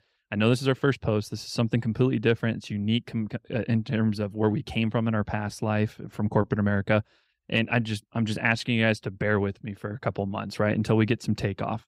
i know this is our first post this is something completely different It's unique in terms of where we came from in our past life from corporate america and i just i'm just asking you guys to bear with me for a couple of months right until we get some takeoff